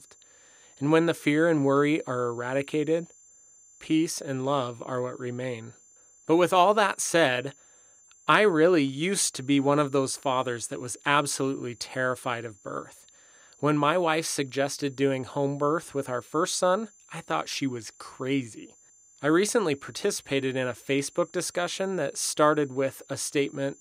And when the fear and worry are eradicated, peace and love are what remain. But with all that said, I really used to be one of those fathers that was absolutely terrified of birth. When my wife suggested doing home birth with our first son, I thought she was crazy. I recently participated in a Facebook discussion that started with a statement